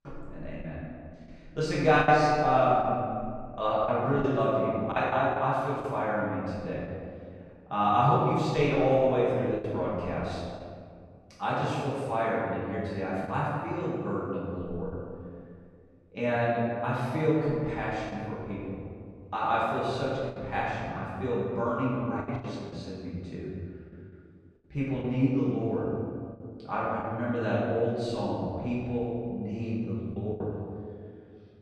and amen. Listen, guys, um, I, I really love you. I, I, I feel fire in me today. Uh, I hope you've stayed all the way through this broadcast. I just feel fire in here today. I, f- I feel the burden of the Lord and I feel compassion for people. I, I feel such compassion. I feel burning righteousness in me, too. People need the Lord. I remember that old song, People Need the Lord.